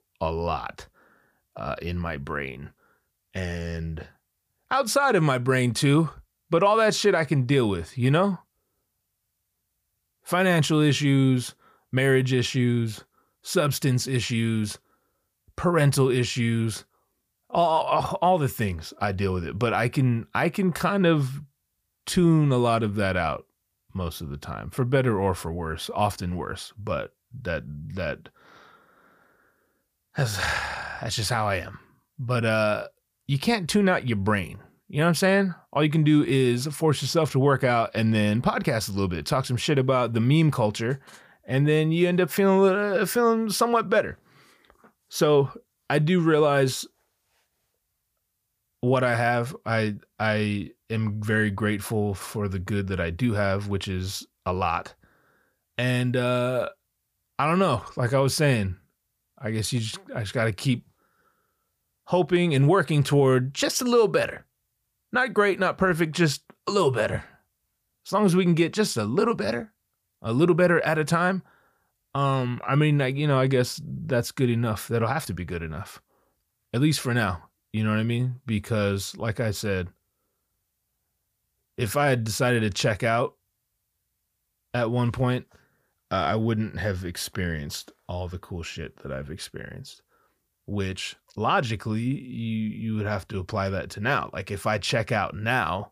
a lot uh, in my brain and outside of my brain too. But all that shit I can deal with. You know, financial issues, marriage issues, substance issues, parental issues, all all the things I deal with it. But I can I can kind of tune a lot of that out most of the time for better or for worse often worse but that that that's just how i am but uh you can't tune out your brain you know what i'm saying all you can do is force yourself to work out and then podcast a little bit talk some shit about the meme culture and then you end up feeling, uh, feeling somewhat better so i do realize what i have i i am very grateful for the good that i do have which is a lot and uh i don't know like i was saying i guess you just i just got to keep hoping and working toward just a little better not great not perfect just a little better as long as we can get just a little better a little better at a time um i mean like you know i guess that's good enough that'll have to be good enough at least for now you know what i mean because like i said if I had decided to check out at one point, uh, I wouldn't have experienced all the cool shit that I've experienced, which logically you, you would have to apply that to now. Like, if I check out now,